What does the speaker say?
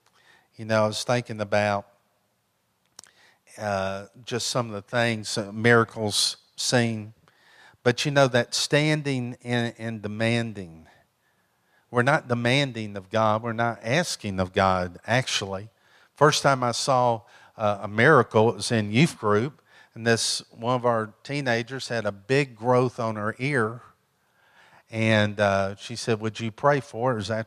You know, I was thinking about uh, just some of the things, miracles seen. But you know, that standing and, and demanding. We're not demanding of God, we're not asking of God, actually first time I saw uh, a miracle it was in youth group and this one of our teenagers had a big growth on her ear and uh, she said would you pray for it?" it was